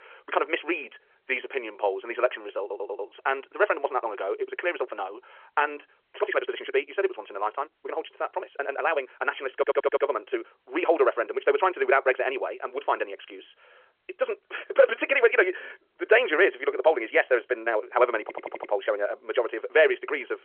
we kind of misread? these opinion polls and these election results and the referendum wasn't that long ago it was a clear result for no and Scottish Labour's position should be you said it was once in a lifetime we're going to hold you to that promise and and allowing a nationalist government to rehold a referendum which they were trying to do without brexit anyway and would find any excuse it doesn't particularly when you know you the danger is, if you look at the polling, is yes, there has been now however many polls showing a, a majority of various degrees of,